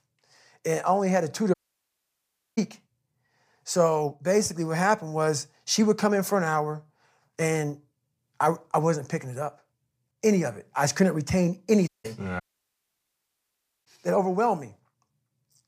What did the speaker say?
And I only had a tutor week. So basically, what happened was she would come in for an hour and I, I wasn't picking it up. Any of it. I just couldn't retain anything. Yeah. that overwhelmed me.